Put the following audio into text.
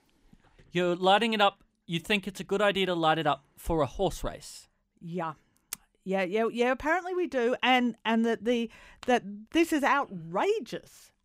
You're lighting it up. You think it's a good idea to light it up for a horse race? Yeah, yeah, yeah, yeah. Apparently we do, and and that the that this is outrageous.